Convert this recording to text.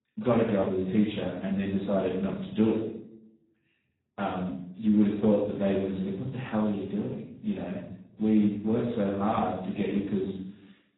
got a job as a teacher and then decided not to do it, um you would have thought that they would have said, "What the hell are you doing? You know we work so hard to get you because